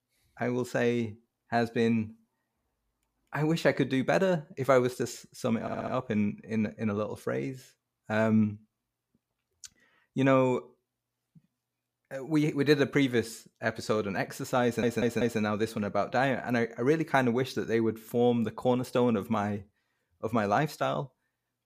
i will say has been i wish i could do better if i was to sum it up in in in a little phrase um you know we we did a previous episode on exercise and now this one about diet and i, I really kind of wish that they would form the cornerstone of my of my lifestyle.